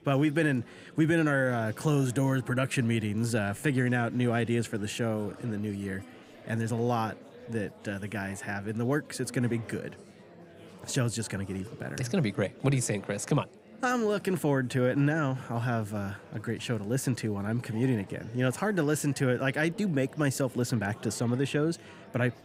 But we've been in we've been in our uh, closed doors production meetings, uh, figuring out new ideas for the show in the new year, and there's a lot. That uh, the guys have in the works. It's going to be good. The show's just going to get even better. It's going to be great. What are you saying, Chris? Come on. I'm looking forward to it. And now I'll have uh, a great show to listen to when I'm commuting again. You know, it's hard to listen to it. Like, I do make myself listen back to some of the shows, but I